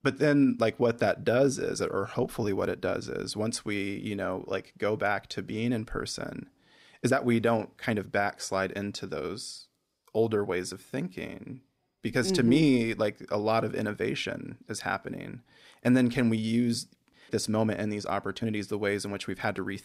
But then, like, what that does is, or hopefully what it does is, once we, you know, like go back to being in person, is that we don't kind of backslide into those older ways of thinking because to mm-hmm. me like a lot of innovation is happening and then can we use this moment and these opportunities the ways in which we've had to